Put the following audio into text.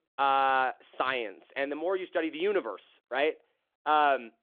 uh, science and the more you study the universe, right? Um,